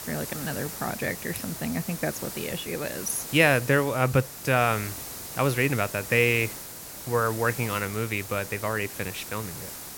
for like another project or something. I think that's what the issue is. Yeah. there. Uh, but, um, I was reading about that. They were working on a movie, but they've already finished filming it.